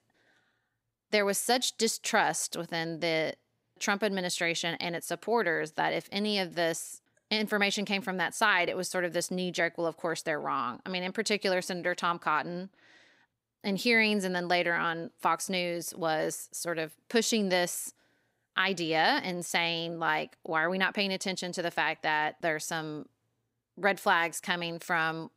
there was such distrust within the trump administration and its supporters that if any of this information came from that side it was sort of this knee jerk well of course they're wrong i mean in particular senator tom cotton in hearings and then later on fox news was sort of pushing this idea and saying like why are we not paying attention to the fact that there's some red flags coming from